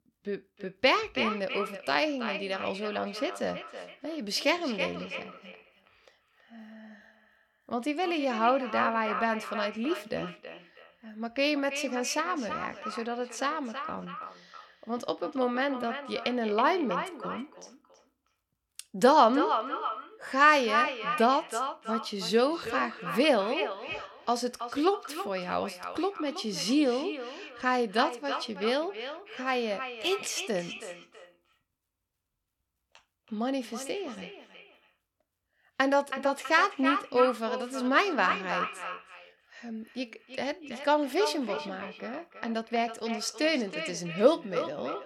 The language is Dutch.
beperkt in de overtuigingen die daar al zo lang zitten, je beschermdelen zeggen. Uh. Want die willen je houden daar waar je bent vanuit liefde. Maar kun je met ze gaan samenwerken zodat het samen kan? Want op het moment dat je in alignment komt, dan ga je dat wat je zo graag wil, als het klopt voor jou, als het klopt met je ziel, ga je dat wat je wil, ga je instant manifesteren. En dat, dat gaat niet over... Dat is mijn waarheid. Um, je, he, je kan een visionbord maken. En dat werkt ondersteunend. Het is een hulpmiddel.